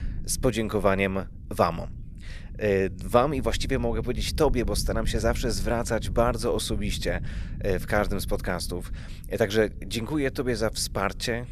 z podziękowaniem Wam. Wam, i właściwie mogę powiedzieć Tobie, bo staram się zawsze zwracać bardzo osobiście w każdym z podcastów. Także dziękuję Tobie za wsparcie,